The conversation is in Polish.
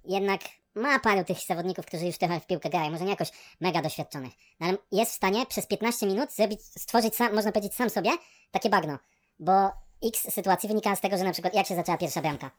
jednak ma paru tych zawodników, którzy już trochę w piłkę grają. Może nie jakoś mega doświadczonych. No ale jest w stanie przez 15 minut zrobić, stworzyć sam, można powiedzieć sam sobie, takie bagno. Bo x sytuacji wynika z tego, że na przykład, jak się zaczęła pierwsza bramka.